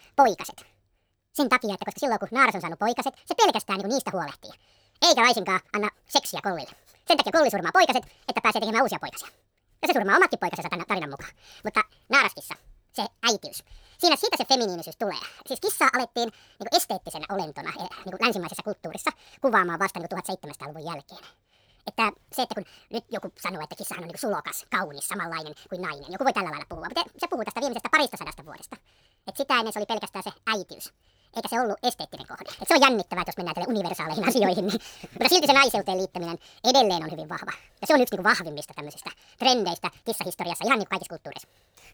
poikaset. Sen takia, että koska silloin kun naaras on saanut poikaset, se pelkästään niinku niistä huolehtii. Eikä laisinkaan anna seksiä kollille. Sen takia kolli surmaa poikaset, että pääsee tekemään uusia poikasia. Ja se surmaa omatkin poikasensa tämän tarinan mukaan. Mutta naaraskissa, se äitiys. Siinä siitä se feminiinisyys tulee. Siis kissaa alettiin. Niin kuin esteettisenä olentona niin kuin länsimaisessa kulttuurissa kuvaamaan vasta niin kuin 1700-luvun jälkeen. Että se, että kun nyt joku sanoo, että kissahan on niin kuin sulokas, kaunis, samanlainen kuin nainen, joku voi tällä lailla puhua, mutta se puhuu tästä viimeisestä parista sadasta vuodesta. Että sitä ennen se oli pelkästään se äitiys. Eikä se ollut esteettinen kohde. Että se on jännittävää, että jos mennään tälle universaaleihin asioihin. Niin. Mutta silti se naiseuteen liittäminen edelleen on hyvin vahva. Ja se on yksi niin kuin vahvimmista tämmöisistä trendeistä kissahistoriassa, ihan niin kuin kaikissa kulttuureissa.